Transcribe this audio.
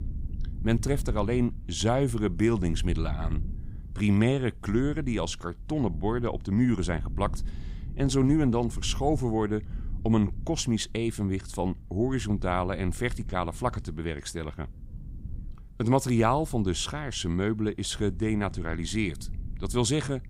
Men treft er alleen zuivere beeldingsmiddelen aan, primaire kleuren die als kartonnen borden op de muren zijn geplakt en zo nu en dan verschoven worden om een kosmisch evenwicht van horizontale en verticale vlakken te bewerkstelligen. Het materiaal van de schaarse meubelen is gedenaturaliseerd, dat wil zeggen